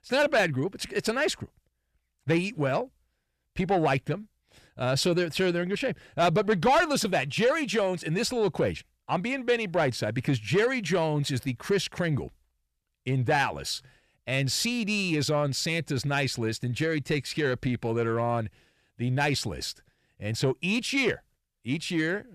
It's not a bad group. It's, it's a nice group. They eat well. People like them. Uh, so, they're, so they're in good shape. Uh, but regardless of that, Jerry Jones, in this little equation, I'm being Benny Brightside because Jerry Jones is the Chris Kringle in Dallas, and CD is on Santa's nice list, and Jerry takes care of people that are on the nice list. And so each year, each year,